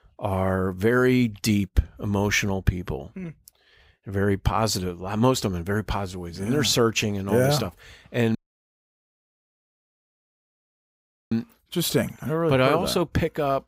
are very deep emotional people. Mm-hmm. Very positive. Most of them in very positive ways. And yeah. they're searching and all yeah. this stuff. And interesting. I don't really but I also that. pick up